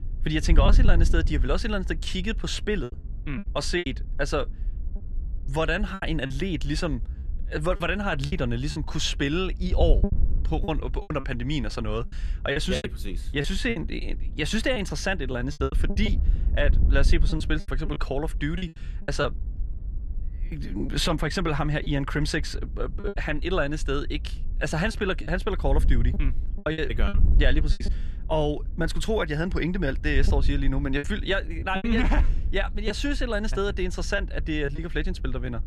fordi jeg tænker også et eller andet sted, at de har vel også et eller andet sted kigget på spillet mm. og set, altså, Hvordan har en atlet ligesom, hvordan har atletterne ligesom kunne spille i år på rundt under pandemien og sådan noget? Og jeg synes ja, det, er at, jeg, synes, jeg, jeg synes det er interessant et eller andet sted, fordi at lad os se på sådan et spil som for eksempel Call of Duty. Altså som for eksempel ham her, Ian Crimsex, han et eller andet sted ikke... Altså, han spiller, han spiller Call of Duty. Mm. Og jeg, det gør han. Ja, lige præcis. Og man skulle tro, at jeg havde en pointe med alt det, jeg står og siger lige nu, men jeg fyld, jeg, nej, men jeg, ja, men jeg synes et eller andet sted, at det er interessant, at det er et League of Legends-spil, der vinder.